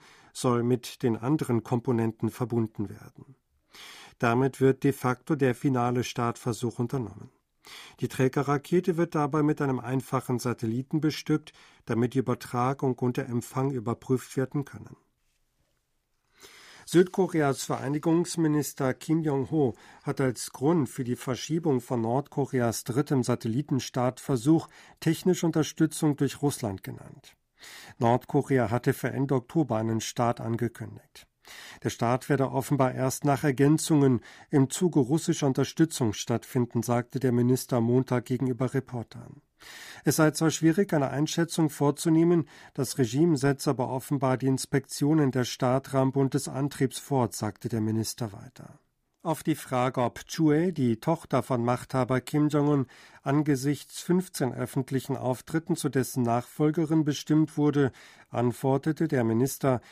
soll mit den anderen Komponenten verbunden werden. Damit wird de facto der finale Startversuch unternommen. Die Trägerrakete wird dabei mit einem einfachen Satelliten bestückt, damit die Übertragung und der Empfang überprüft werden können. Südkoreas Vereinigungsminister Kim Jong-ho hat als Grund für die Verschiebung von Nordkoreas drittem Satellitenstaatversuch technische Unterstützung durch Russland genannt. Nordkorea hatte für Ende Oktober einen Start angekündigt. Der Start werde offenbar erst nach Ergänzungen im Zuge russischer Unterstützung stattfinden, sagte der Minister Montag gegenüber Reportern. Es sei zwar schwierig, eine Einschätzung vorzunehmen, das Regime setze aber offenbar die Inspektionen der Staatsrampe und des Antriebs fort, sagte der Minister weiter. Auf die Frage, ob Chue, die Tochter von Machthaber Kim Jong-un, angesichts fünfzehn öffentlichen Auftritten zu dessen Nachfolgerin bestimmt wurde, antwortete der Minister,